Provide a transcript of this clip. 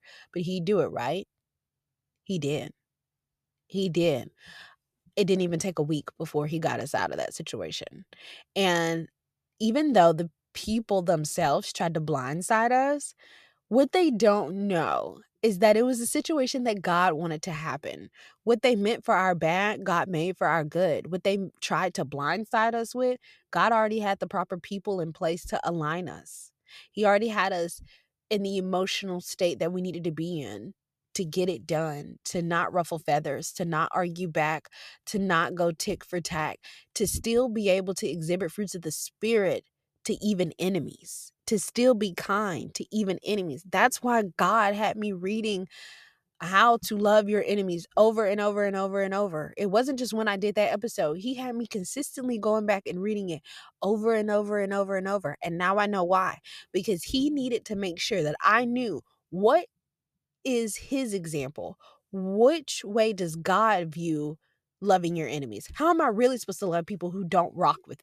but he do it right he did he did it didn't even take a week before he got us out of that situation and even though the People themselves tried to blindside us. What they don't know is that it was a situation that God wanted to happen. What they meant for our bad, God made for our good. What they tried to blindside us with, God already had the proper people in place to align us. He already had us in the emotional state that we needed to be in to get it done, to not ruffle feathers, to not argue back, to not go tick for tack, to still be able to exhibit fruits of the spirit. To even enemies, to still be kind to even enemies. That's why God had me reading How to Love Your Enemies over and over and over and over. It wasn't just when I did that episode. He had me consistently going back and reading it over and over and over and over. And now I know why. Because He needed to make sure that I knew what is His example. Which way does God view? Loving your enemies? How am I really supposed to love people who don't rock with